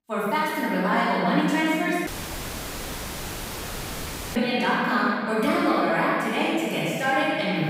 For fast and reliable money transfers, WesternUnion.com or download our app today to get started, and your